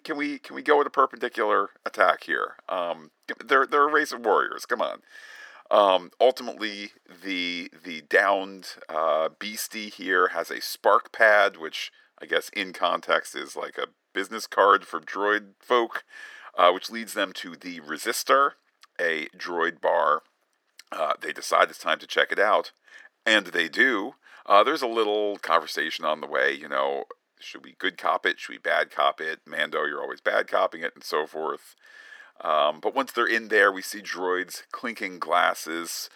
can we, can we go with a perpendicular attack here? Um, they're they're a race of warriors. Come on. Um, ultimately, the the downed uh, beastie here has a spark pad, which I guess in context is like a business card for droid folk, uh, which leads them to the resistor. A droid bar. Uh, they decide it's time to check it out. And they do. Uh, there's a little conversation on the way, you know, should we good cop it? Should we bad cop it? Mando, you're always bad copying it, and so forth. Um, but once they're in there, we see droids clinking glasses,